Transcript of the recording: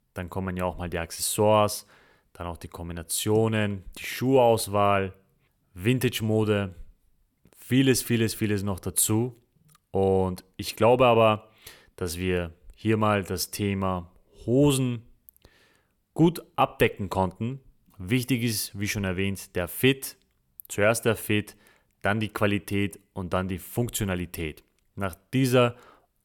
Dann kommen ja auch mal die Accessoires, dann auch die Kombinationen, die Schuhauswahl, Vintage-Mode. Vieles, vieles, vieles noch dazu. Und ich glaube aber, dass wir hier mal das Thema Hosen gut abdecken konnten. Wichtig ist, wie schon erwähnt, der Fit. Zuerst der Fit, dann die Qualität und dann die Funktionalität. Nach dieser